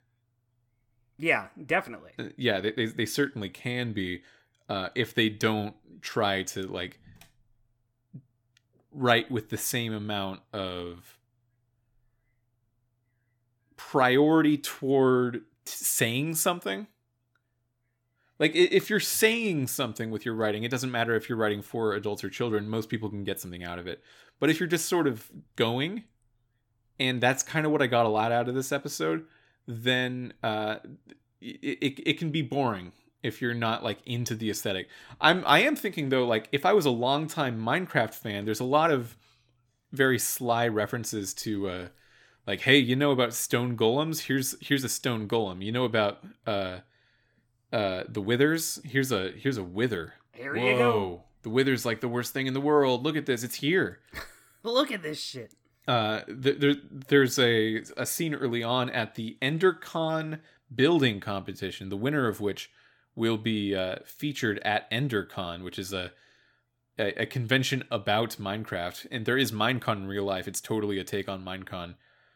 Yeah, definitely. Uh, yeah, they, they, they certainly can be, uh, if they don't try to like write with the same amount of priority toward t- saying something. Like if you're saying something with your writing, it doesn't matter if you're writing for adults or children. Most people can get something out of it. But if you're just sort of going, and that's kind of what I got a lot out of this episode, then uh, it, it it can be boring if you're not like into the aesthetic. I'm I am thinking though, like if I was a longtime Minecraft fan, there's a lot of very sly references to, uh like, hey, you know about stone golems? Here's here's a stone golem. You know about uh. Uh, the withers here's a here's a wither There Whoa. you go the withers like the worst thing in the world look at this it's here look at this shit uh there there's a a scene early on at the endercon building competition the winner of which will be uh featured at endercon which is a, a, a convention about minecraft and there is minecon in real life it's totally a take on minecon